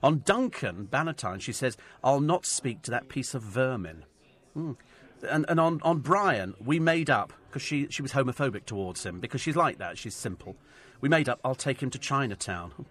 On Duncan Bannatyne, she says, I'll not speak to that piece of vermin. Mm. And, and on, on Brian, we made up. She, she was homophobic towards him because she's like that. She's simple. We made up, I'll take him to Chinatown. Oh,